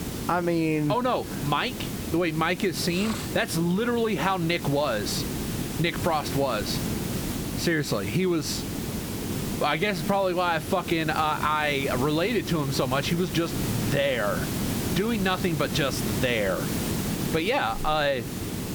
I mean. Oh, no. Mike, the way Mike is seen, that's literally how Nick was. Nick Frost was. Seriously. He was, I guess it's probably why I fucking, uh, I related to him so much. He was just there. Doing nothing but just there. But yeah, I.